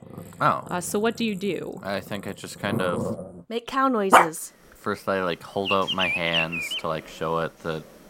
Oh. Uh, so what do you do? I think I just kind of make cow noises. First, I like hold out my hands to like show it that,